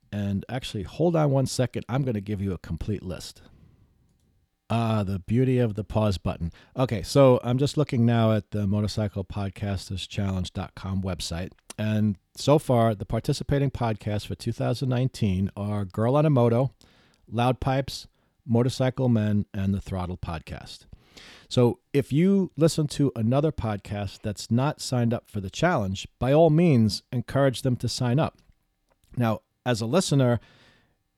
and actually, hold on one second, I'm gonna give you a complete list. Ah, the beauty of the pause button. Okay, so I'm just looking now at the MotorcyclePodcastersChallenge.com website, and so far, the participating podcasts for 2019 are Girl on a Moto, Loud Pipes, Motorcycle Men, and the Throttle podcast. So if you listen to another podcast that's not signed up for the challenge by all means encourage them to sign up now as a listener